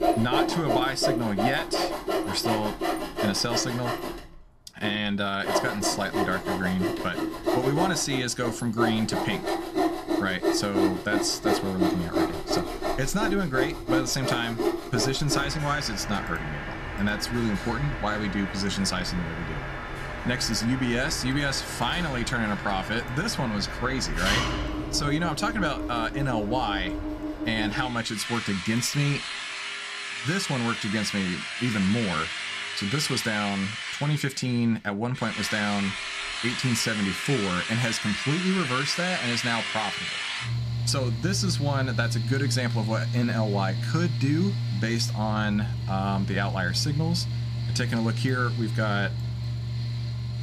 not to a buy signal yet. We're still. In a sell signal, and uh, it's gotten slightly darker green. But what we want to see is go from green to pink, right? So that's that's where we're looking at right now. So it's not doing great, but at the same time, position sizing wise, it's not hurting me at all, and that's really important. Why we do position sizing the way we do. Next is UBS. UBS finally turning a profit. This one was crazy, right? So you know I'm talking about uh, NLY, and how much it's worked against me. This one worked against me even more so this was down 2015 at one point was down 1874 and has completely reversed that and is now profitable so this is one that's a good example of what nly could do based on um, the outlier signals and taking a look here we've got